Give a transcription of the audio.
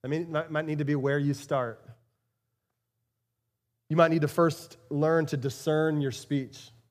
I mean, it might need to be where you start you might need to first learn to discern your speech